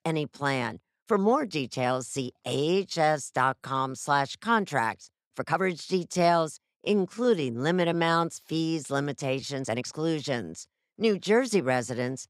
any plan for more details see ahs.com slash contracts for coverage details including limit amounts fees limitations and exclusions new jersey residents